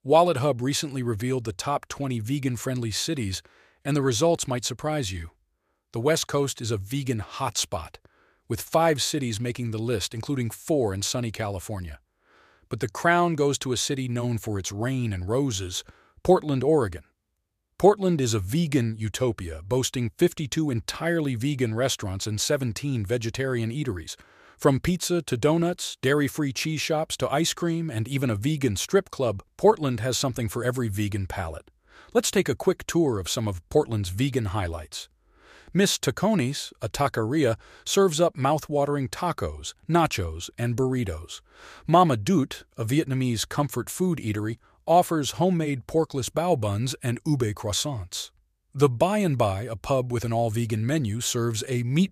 Wallet Hub recently revealed the top 20 vegan friendly cities, and the results might surprise you. The West Coast is a vegan hotspot, with five cities making the list, including four in sunny California. But the crown goes to a city known for its rain and roses, Portland, Oregon. Portland is a vegan utopia, boasting 52 entirely vegan restaurants and 17 vegetarian eateries. From pizza to donuts, dairy free cheese shops to ice cream, and even a vegan strip club, Portland has something for every vegan palate. Let's take a quick tour of some of Portland's vegan highlights. Miss Taconis, a taqueria, serves up mouth watering tacos, nachos, and burritos. Mama Dut, a Vietnamese comfort food eatery, offers homemade porkless bao buns and ube croissants. The by and by, a pub with an all-vegan menu serves a